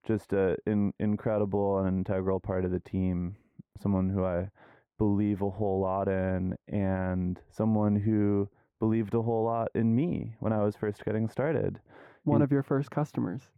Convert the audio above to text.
just an in, incredible and integral part of the team, someone who I believe a whole lot in and someone who believed a whole lot in me when i was first getting started one in, of your first customers